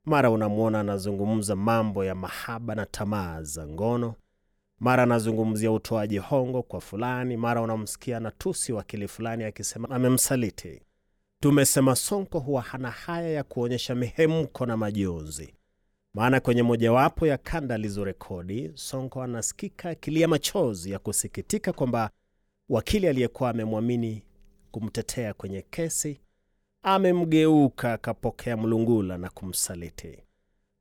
mara unamwona anazungumza mambo ya mahaba na tamaa za ngono mara anazungumzia utoaji hongo kwa fulani mara unamsikia natusi wakili fulani akisema amemsaliti tumesema sonko huwa hana haya ya kuonyesha mihemko na majozi maana kwenye mojawapo ya kanda alizo rekodi sonko anasikika kiliya machozi ya kusikitika kwamba wakili aliyekuwa amemwamini kumtetea kwenye kesi amemgeuka akapokea mlungula na kumsaliti